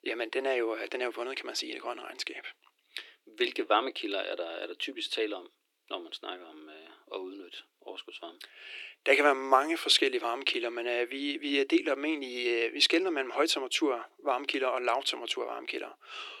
jamen den er jo, den er jo vundet, kan man sige, i det grønne regnskab. Hvilke varmekilder er der, er der typisk tale om? Når man snakker om øh, at udnytte overskudsvarme? Der kan være mange forskellige varmekilder. men er øh, vi, vi delt op egentlig. Øh, vi skelner mellem højtemperaturvarmekilder og lavtemperaturvarmekilder.